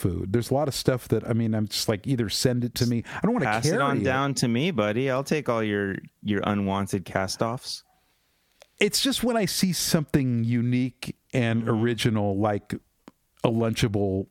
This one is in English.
There's a lot of stuff that I mean. I'm just like, either send it to me. I don't want to pass carry it on it. down to me, buddy. I'll take all your, your unwanted cast offs. It's just when I see something unique and mm-hmm. original, like a lunchable